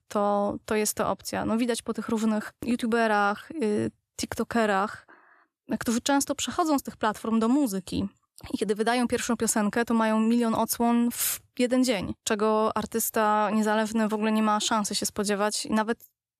to, to jest to opcja. No, widać po tych różnych youtuberach. Yy, TikTokerach, którzy często przechodzą z tych platform do muzyki i kiedy wydają pierwszą piosenkę, to mają milion odsłon w jeden dzień, czego artysta niezalewny w ogóle nie ma szansy się spodziewać i nawet